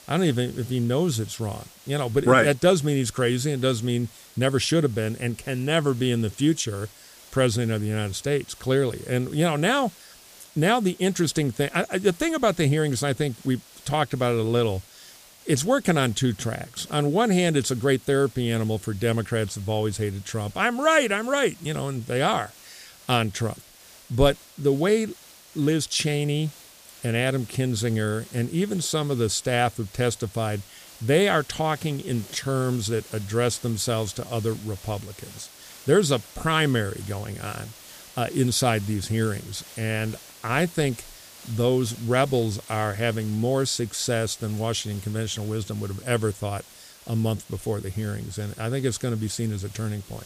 don't even if he knows it's wrong, you know, but right. it, that does mean he's crazy and does mean never should have been and can never be in the future president of the United States, clearly. And, you know, now, now the interesting thing, I, I, the thing about the hearings, and I think we've talked about it a little. It's working on two tracks. On one hand, it's a great therapy animal for Democrats who've always hated Trump. I'm right. I'm right. You know, and they are on Trump. But the way Liz Cheney, and adam kinzinger, and even some of the staff who've testified, they are talking in terms that address themselves to other republicans. there's a primary going on uh, inside these hearings, and i think those rebels are having more success than washington conventional wisdom would have ever thought a month before the hearings, and i think it's going to be seen as a turning